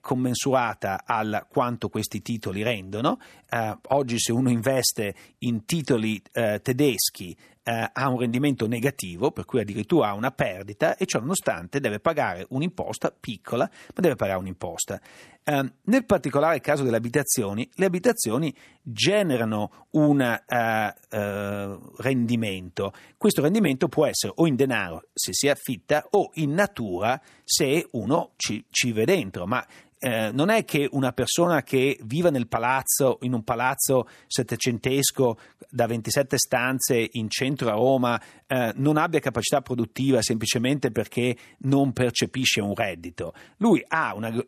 commensurata al quanto questi titoli rendono. Eh, oggi, se uno investe in titoli eh, tedeschi. Uh, ha un rendimento negativo, per cui addirittura ha una perdita, e ciò nonostante deve pagare un'imposta piccola, ma deve pagare un'imposta. Uh, nel particolare caso delle abitazioni, le abitazioni generano un uh, uh, rendimento. Questo rendimento può essere o in denaro se si affitta o in natura se uno ci vive dentro. ma eh, non è che una persona che viva nel palazzo in un palazzo settecentesco da 27 stanze in centro a Roma eh, non abbia capacità produttiva semplicemente perché non percepisce un reddito lui ha